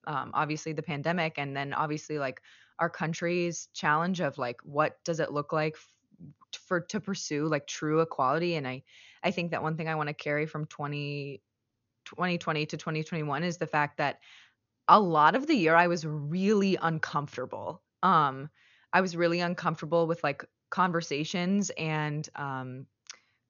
um obviously the pandemic and then obviously like our country's challenge of like what does it look like f- for to pursue like true equality and I i think that one thing i want to carry from 20, 2020 to 2021 is the fact that a lot of the year i was really uncomfortable um, i was really uncomfortable with like conversations and um,